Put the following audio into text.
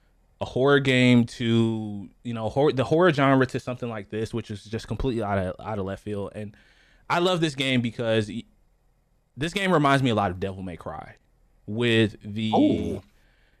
a horror game to, you know, horror, the horror genre to something like this, which is just completely out of, out of left field. And I love this game because this game reminds me a lot of Devil May Cry. With the, oh.